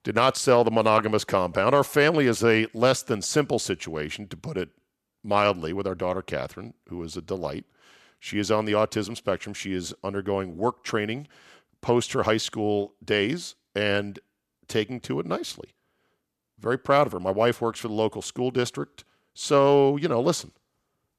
Did not sell the monogamous compound. Our family is a less than simple situation, to put it mildly, with our daughter Catherine, who is a delight. She is on the autism spectrum. She is undergoing work training post her high school days and taking to it nicely. Very proud of her. My wife works for the local school district. So, you know, listen,